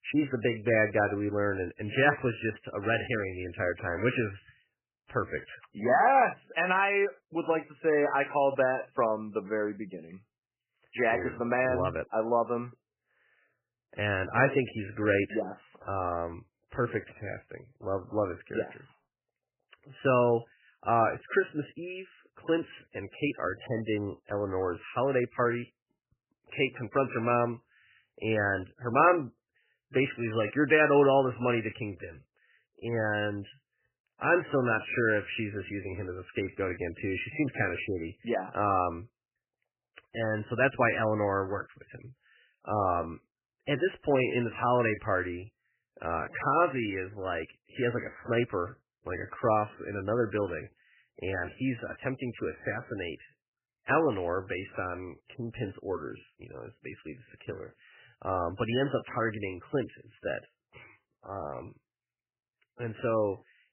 She's the big bad guy that we learn. And, and Jack was just a red herring the entire time, which is perfect. Yes. And I would like to say I called that from the very beginning. Jack Dude, is the man. I love it. I love him. And I think he's great. Yes. Um, perfect casting. Love, love his character. Yes. So uh, it's Christmas Eve. Clint and Kate are attending Eleanor's holiday party. Kate confronts her mom. And her mom basically is like, your dad owed all this money to Kingpin, and I'm still not sure if she's just using him as a scapegoat again too. She seems kind of shitty, yeah. Um, and so that's why Eleanor worked with him. Um, at this point in this holiday party, uh, Kazi is like, he has like a sniper like across in another building, and he's attempting to assassinate eleanor based on kingpin's orders you know is basically just a killer um, but he ends up targeting clint instead um and so